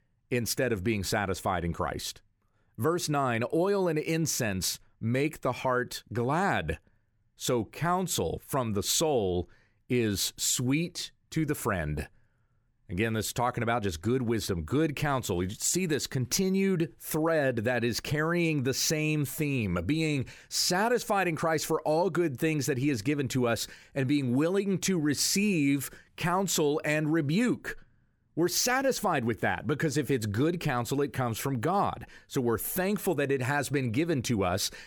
instead of being satisfied in Christ. Verse 9 Oil and incense make the heart glad. So, counsel from the soul is sweet to the friend again this is talking about just good wisdom good counsel you see this continued thread that is carrying the same theme being satisfied in christ for all good things that he has given to us and being willing to receive counsel and rebuke we're satisfied with that because if it's good counsel it comes from god so we're thankful that it has been given to us